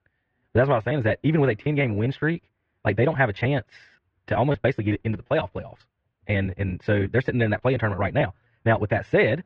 but that's what I was saying is that even with a 10 game win streak, like they don't have a chance to almost basically get it into the playoff playoffs, and and so they're sitting there in that playing tournament right now. Now, with that said.